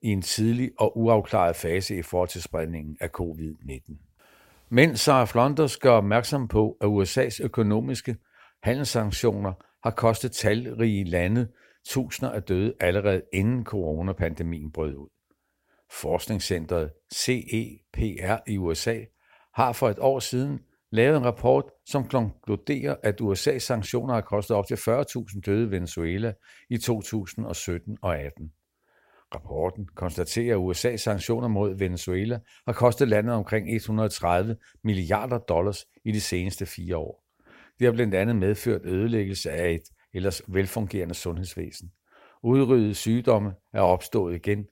i en tidlig og uafklaret fase i forhold til spredningen af covid-19. Men Sarah Flanders gør opmærksom på, at USA's økonomiske handelssanktioner har kostet talrige lande tusinder af døde allerede inden coronapandemien brød ud. Forskningscentret CEPR i USA har for et år siden lavet en rapport, som konkluderer, at USA's sanktioner har kostet op til 40.000 døde i Venezuela i 2017 og 18. Rapporten konstaterer, at USA's sanktioner mod Venezuela har kostet landet omkring 130 milliarder dollars i de seneste fire år. Det har blandt andet medført ødelæggelse af et ellers velfungerende sundhedsvæsen. Udryddet sygdomme er opstået igen,